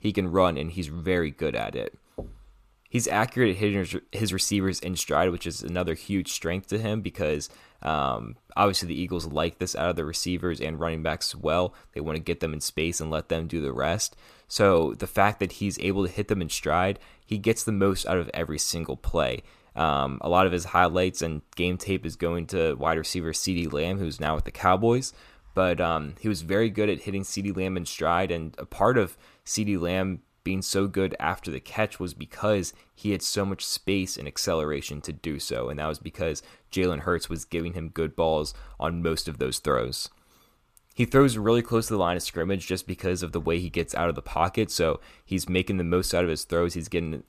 he can run and he's very good at it. he's accurate at hitting his receivers in stride, which is another huge strength to him because um, obviously the eagles like this out of the receivers and running backs as well. they want to get them in space and let them do the rest. so the fact that he's able to hit them in stride, he gets the most out of every single play. Um, a lot of his highlights and game tape is going to wide receiver cd lamb, who's now with the cowboys. But um, he was very good at hitting C D Lamb in stride. And a part of CD Lamb being so good after the catch was because he had so much space and acceleration to do so. And that was because Jalen Hurts was giving him good balls on most of those throws. He throws really close to the line of scrimmage just because of the way he gets out of the pocket. So he's making the most out of his throws. He's getting